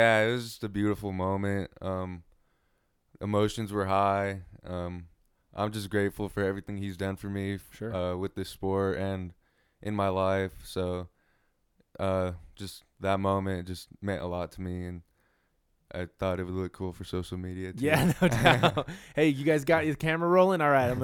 it was just a beautiful moment um emotions were high um i'm just grateful for everything he's done for me f- sure. uh, with this sport and in my life so uh just that moment just meant a lot to me and i thought it would look cool for social media too. yeah no doubt. hey you guys got your camera rolling all right i'm